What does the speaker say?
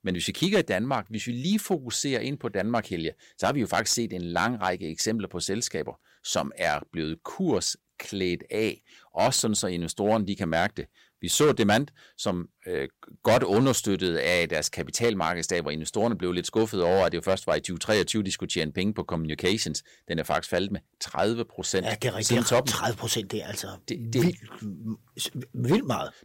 Men hvis vi kigger i Danmark, hvis vi lige fokuserer ind på Danmark, Helge, så har vi jo faktisk set en lang række eksempler på selskaber, som er blevet kursklædt af. Også sådan, så investorerne de kan mærke det, vi så Demand, som øh, godt understøttede af deres kapitalmarkedsdag, hvor investorerne blev lidt skuffede over, at det jo først var i 2023, at de skulle tjene penge på communications. Den er faktisk faldet med 30 procent. Ja, det er rigtigt. 30 procent, det er altså det, det, vildt, vildt meget.